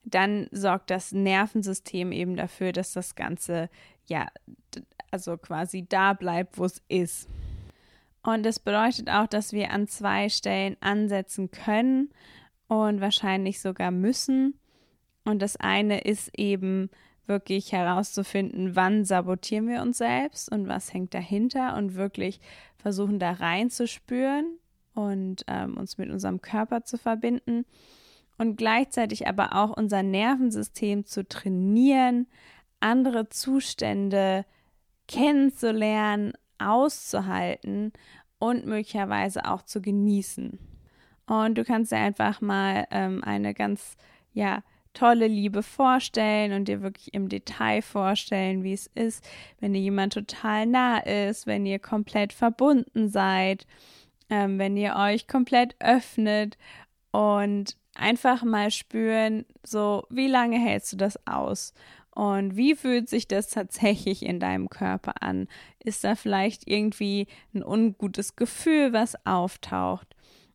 dann sorgt das Nervensystem eben dafür, dass das ganze ja also quasi da bleibt, wo es ist. Und es bedeutet auch, dass wir an zwei Stellen ansetzen können und wahrscheinlich sogar müssen. Und das eine ist eben wirklich herauszufinden, wann sabotieren wir uns selbst und was hängt dahinter und wirklich versuchen da reinzuspüren und äh, uns mit unserem Körper zu verbinden und gleichzeitig aber auch unser Nervensystem zu trainieren, andere Zustände, kennenzulernen, auszuhalten und möglicherweise auch zu genießen. Und du kannst dir einfach mal ähm, eine ganz ja, tolle Liebe vorstellen und dir wirklich im Detail vorstellen, wie es ist, wenn dir jemand total nah ist, wenn ihr komplett verbunden seid, ähm, wenn ihr euch komplett öffnet und einfach mal spüren, so wie lange hältst du das aus? Und wie fühlt sich das tatsächlich in deinem Körper an? Ist da vielleicht irgendwie ein ungutes Gefühl, was auftaucht?